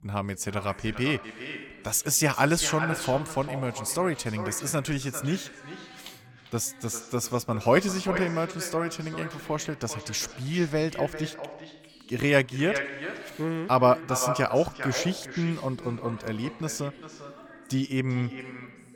haben etc. PP, das ist ja alles schon eine Form von emergent Storytelling. Das ist natürlich jetzt nicht, das, das das was man heute sich unter emergent Storytelling irgendwo vorstellt, dass halt die Spielwelt auf dich reagiert. Mhm. Aber das sind ja auch Geschichten und und und Erlebnisse, die eben